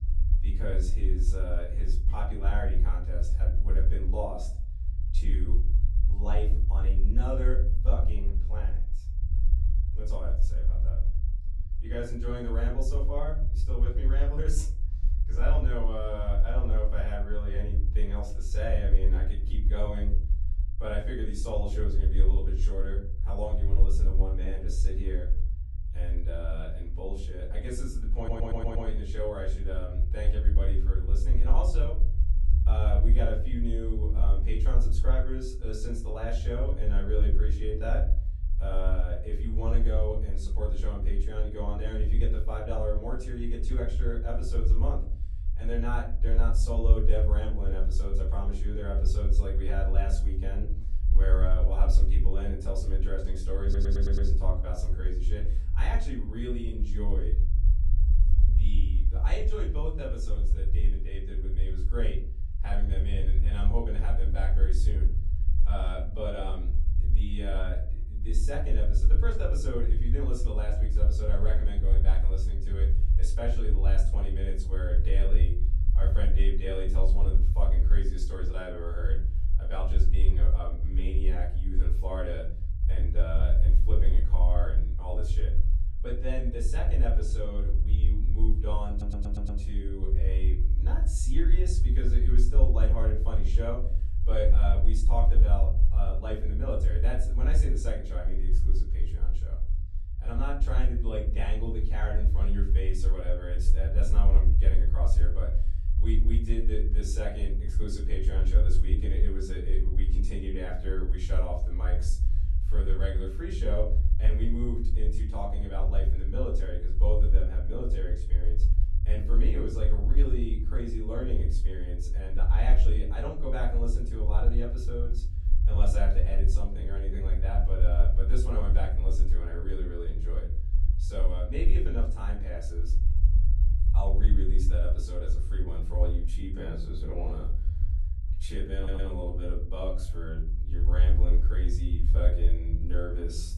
because his uh, his popularity contest had would have been lost to life on another fucking planet. That's all I have to say about that. You guys enjoying the ramble so far? You still with me, ramblers? Cause I don't know, uh, I don't know if I have really anything else to say. I mean, I could keep going, but I figure these solo shows are going to be a little bit shorter. How long do you want to listen to one man just sit here and uh, and bullshit? I guess this is the point in the show where I should um, thank everybody for listening, and also uh, we got a few new um, Patreon subscribers uh, since the last show, and I really appreciate that. Uh, if you want to go and support the show on Patreon, you go on there, and if you get the five dollar or more tier, you get two extra episodes a month. And they're not they're not solo dev rambling episodes. I promise you, they're episodes like we had last weekend, where uh, we'll have some people in and tell some interesting stories and talk about some crazy shit. I actually really enjoyed the. the I enjoyed both episodes that Dave and Dave did with me. It was great having them in, and, and I'm hoping to have them back very soon. Uh, but um, the uh, the second episode, the first episode, if you didn't listen to last week's episode, I recommend going back and listening to it, especially the last twenty minutes where daily. Our friend Dave Daly tells one of the fucking craziest stories that I've ever heard about just being a, a maniac youth in Florida and uh, and flipping a car and all this shit. But then the second episode, we moved on to a not serious because it was still a lighthearted, funny show. But uh, we talked about uh, life in the military. That's when I say the second show, I mean the exclusive Patreon show. And I'm not trying to like dangle the carrot in front of your face or whatever. It's, that, that's not what I'm getting across here, but. We, we did the, the second exclusive patreon show this week and it, it was a, it, we continued after we shut off the mics for the regular free show and we moved into talking about life in the military because both of them have military experience and for me it was like a really crazy learning experience and i actually i don't go back and listen to a lot of the episodes unless i have to edit something or anything like that but, uh, but this one i went back and listened to and i really really enjoyed so uh, maybe if enough time passes I'll re-release that episode as a free one for all you cheap asses who don't wanna chip in a little bit of bucks for your rambling crazy fucking nervous